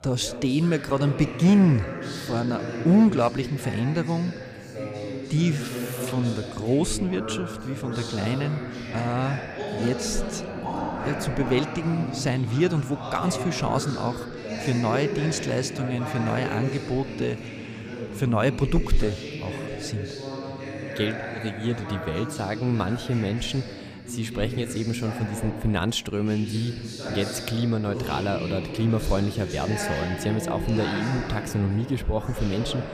da stehen wir gerade am Beginn vor einer unglaublichen Veränderung, die von der großen Wirtschaft wie von der kleinen äh, jetzt äh, ja, zu bewältigen sein wird und wo ganz viele Chancen auch für neue Dienstleistungen, für neue Angebote, für neue Produkte auch sind. Geld regiert die Welt, sagen manche Menschen. Sie sprechen jetzt eben schon von diesen Finanzströmen, die jetzt klimaneutraler oder klimafreundlicher werden sollen. Sie haben jetzt auch von der EU-Taxonomie gesprochen. Für Menschen,